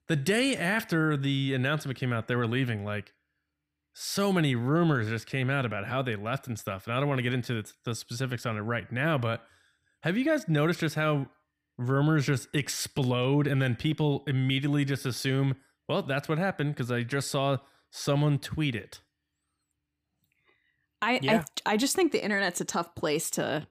the day after the announcement came out, they were leaving. Like so many rumors just came out about how they left and stuff, and I don't want to get into the, the specifics on it right now. But have you guys noticed just how rumors just explode, and then people immediately just assume, well, that's what happened because I just saw someone tweet it. I yeah. I, th- I just think the internet's a tough place to.